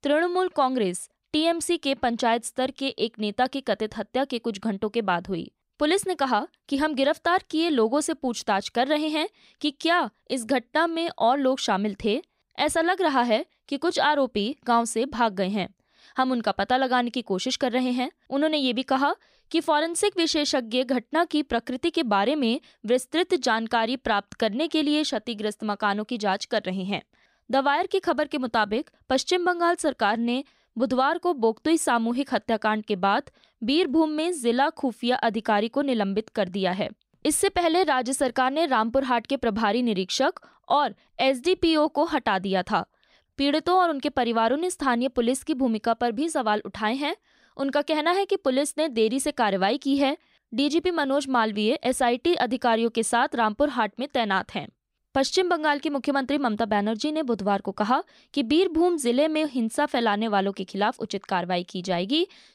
Trinamool Congress TMC के पंचायत स्तर के एक नेता की कथित हत्या के कुछ घंटों के बाद हुई पुलिस ने कहा कि हम गिरफ्तार किए लोगों से पूछताछ कर रहे हैं कि क्या इस घटना में और लोग शामिल थे ऐसा लग रहा है कि कुछ आरोपी गांव से भाग गए हैं हम उनका पता लगाने की कोशिश कर रहे हैं उन्होंने ये भी कहा कि फॉरेंसिक विशेषज्ञ घटना की प्रकृति के बारे में विस्तृत जानकारी प्राप्त करने के लिए क्षतिग्रस्त मकानों की जांच कर रहे हैं द वायर की खबर के मुताबिक पश्चिम बंगाल सरकार ने बुधवार को बोक्तोई सामूहिक हत्याकांड के बाद बीरभूम में जिला खुफिया अधिकारी को निलंबित कर दिया है इससे पहले राज्य सरकार ने रामपुर हाट के प्रभारी निरीक्षक और एस को हटा दिया था पीड़ितों और उनके परिवारों ने स्थानीय पुलिस की भूमिका पर भी सवाल उठाए हैं उनका कहना है कि पुलिस ने देरी से कार्रवाई की है डीजीपी मनोज मालवीय एसआईटी अधिकारियों के साथ रामपुर हाट में तैनात हैं पश्चिम बंगाल की मुख्यमंत्री ममता बनर्जी ने बुधवार को कहा कि बीरभूम जिले में हिंसा फैलाने वालों के खिलाफ उचित कार्रवाई की जाएगी